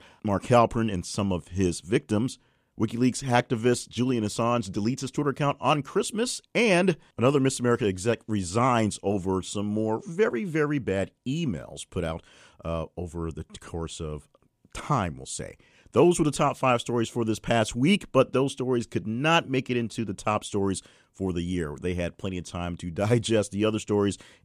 Mark Halpern and some of his victims. WikiLeaks hacktivist Julian Assange deletes his Twitter account on Christmas, and another Miss America exec resigns over some more very, very bad emails put out uh, over the course of time, we'll say. Those were the top five stories for this past week, but those stories could not make it into the top stories for the year. They had plenty of time to digest the other stories,